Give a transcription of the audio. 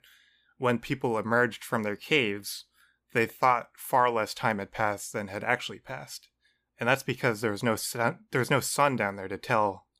when people emerged from their caves, they thought far less time had passed than had actually passed, and that's because there was no sun, there was no sun down there to tell